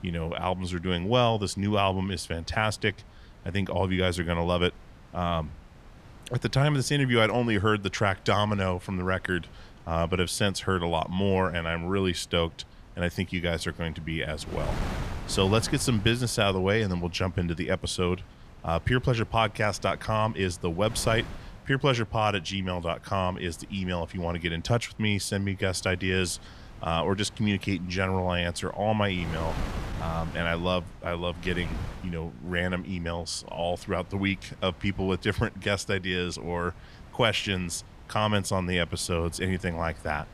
you know, albums are doing well. This new album is fantastic. I think all of you guys are going to love it. Um at the time of this interview, I'd only heard the track Domino from the record, uh, but have since heard a lot more, and I'm really stoked, and I think you guys are going to be as well. So let's get some business out of the way, and then we'll jump into the episode. Uh, Podcast.com is the website. Peerpleasurepod at gmail.com is the email if you want to get in touch with me, send me guest ideas, uh, or just communicate in general. I answer all my email. Um, and i love i love getting you know random emails all throughout the week of people with different guest ideas or questions comments on the episodes anything like that